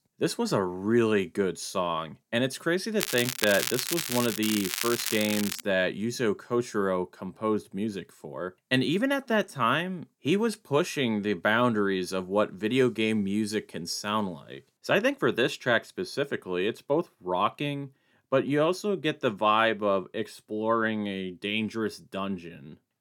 This was a really good song, and it's crazy to think that this was one of the first games that Yuzo Koshiro composed music for. And even at that time, he was pushing the boundaries of what video game music can sound like. So I think for this track specifically, it's both rocking, but you also get the vibe of exploring a dangerous dungeon.